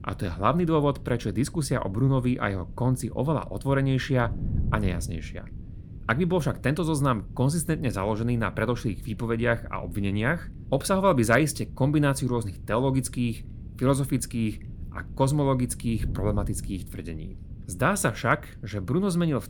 A to je hlavný dôvod, prečo je diskusia o Brunovi a jeho konci oveľa otvorenejšia a nejasnejšia. Ak by bol však tento zoznam konzistentne založený na predošlých výpovediach a obvineniach, obsahoval by zaiste kombináciu rôznych teologických, filozofických a kozmologických problematických tvrdení. Zdá sa však, že Bruno zmenil v